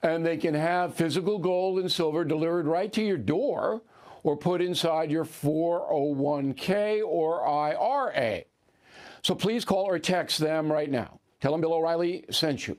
and they can have physical gold and silver delivered right to your door or put inside your 401k or IRA. So please call or text them right now. Tell them Bill O'Reilly sent you.